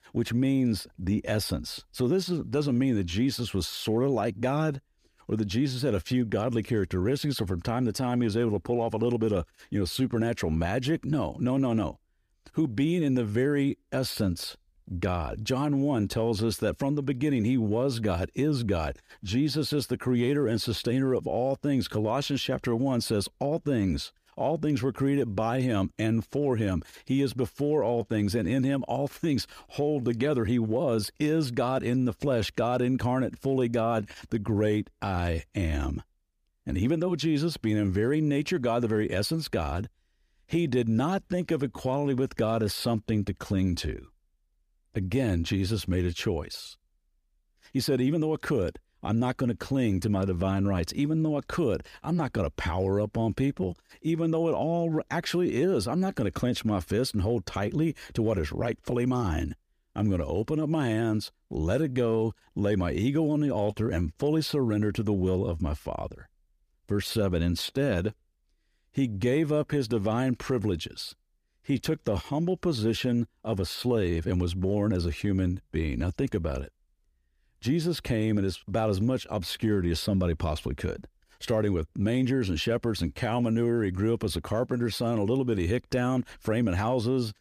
which means the essence. So this is, doesn't mean that Jesus was sort of like God, or that Jesus had a few godly characteristics, so from time to time he was able to pull off a little bit of you know supernatural magic. No, no, no, no. Who being in the very essence. God. John 1 tells us that from the beginning he was God, is God. Jesus is the creator and sustainer of all things. Colossians chapter 1 says, All things, all things were created by him and for him. He is before all things, and in him all things hold together. He was, is God in the flesh, God incarnate, fully God, the great I am. And even though Jesus, being in very nature God, the very essence God, he did not think of equality with God as something to cling to. Again, Jesus made a choice. He said, Even though I could, I'm not going to cling to my divine rights. Even though I could, I'm not going to power up on people. Even though it all actually is, I'm not going to clench my fist and hold tightly to what is rightfully mine. I'm going to open up my hands, let it go, lay my ego on the altar, and fully surrender to the will of my Father. Verse 7 Instead, he gave up his divine privileges. He took the humble position of a slave and was born as a human being. Now think about it. Jesus came in about as much obscurity as somebody possibly could. Starting with mangers and shepherds and cow manure, he grew up as a carpenter's son, a little bit of hick down, framing houses.